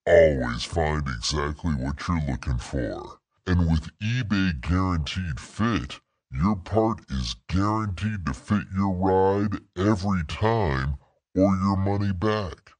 always find exactly what you're looking for. And with eBay Guaranteed Fit, your part is guaranteed to fit your ride every time or your money back.